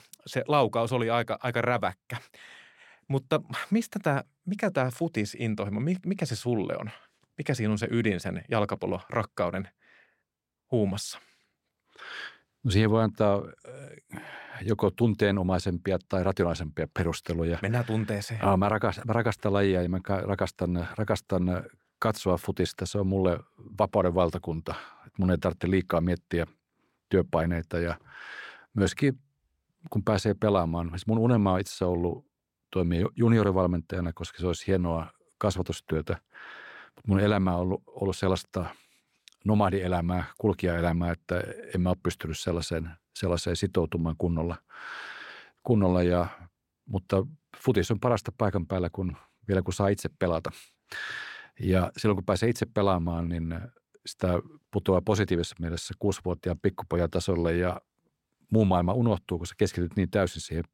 se laukaus oli aika, aika räväkkä. Mutta mistä tämä, mikä tämä futis intohimo, mikä se sulle on? Mikä siinä on se ydin sen jalkapallon rakkauden huumassa? No siihen voi antaa joko tunteenomaisempia tai rationaalisempia perusteluja. Mennään tunteeseen. Mä rakastan, rakastan lajia ja mä rakastan, rakastan katsoa futista. Se on mulle vapauden valtakunta. Mun ei tarvitse liikaa miettiä työpaineita ja myöskin kun pääsee pelaamaan. Mun unelma on itse ollut toimia juniorivalmentajana, koska se olisi hienoa kasvatustyötä. Mutta mun elämä on ollut, ollut sellaista nomadielämää, kulkijaelämää, että en mä ole pystynyt sellaiseen, sellaiseen sitoutumaan kunnolla. kunnolla ja, mutta futis on parasta paikan päällä, kun, vielä kun saa itse pelata. Ja silloin kun pääsee itse pelaamaan, niin sitä putoaa positiivisessa mielessä kuusivuotiaan pikkupojan tasolle ja, pikkupojatasolle, ja muu maailma unohtuu, kun sä keskityt niin täysin siihen